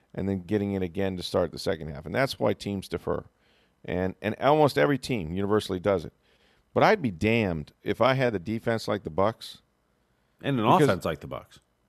and then getting it again to start the second half. And that's why teams defer, and and almost every team universally does it. But I'd be damned if I had a defense like the Bucks, and an because, offense like the Bucks.